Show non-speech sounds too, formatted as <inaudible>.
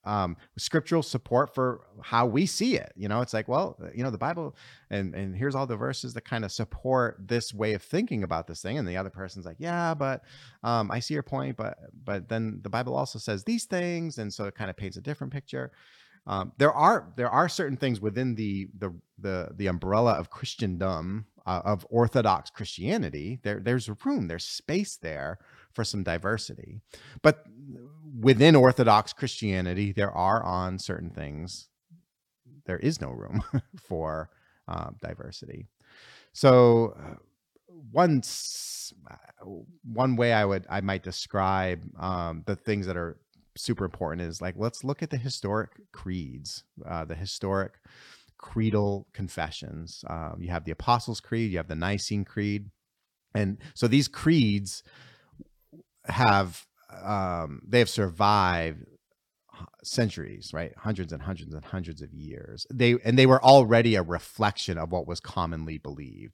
um, scriptural support for how we see it you know it's like well you know the bible and and here's all the verses that kind of support this way of thinking about this thing and the other person's like yeah but um, i see your point but but then the bible also says these things and so it kind of paints a different picture um, there are there are certain things within the the the, the umbrella of christendom uh, of orthodox christianity there there's room there's space there for some diversity but within Orthodox Christianity there are on certain things there is no room <laughs> for uh, diversity so uh, once uh, one way I would I might describe um, the things that are super important is like let's look at the historic creeds uh, the historic creedal confessions uh, you have the Apostles Creed you have the Nicene Creed and so these creeds, have um they have survived centuries right hundreds and hundreds and hundreds of years they and they were already a reflection of what was commonly